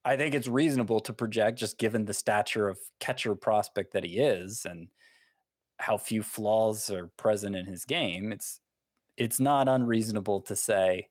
I think it's reasonable to project, just given the stature of catcher prospect that he is and how few flaws are present in his game, it's it's not unreasonable to say